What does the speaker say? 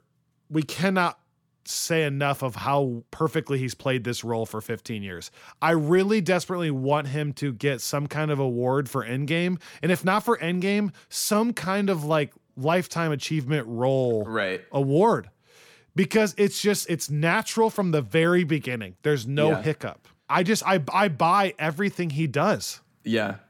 we cannot say enough of how perfectly he's played this role for 15 years. I really desperately want him to get some kind of award for Endgame. And if not for Endgame, some kind of like lifetime achievement role right. award. Because it's just, it's natural from the very beginning, there's no yeah. hiccup. I just, I, I buy everything he does. Yeah,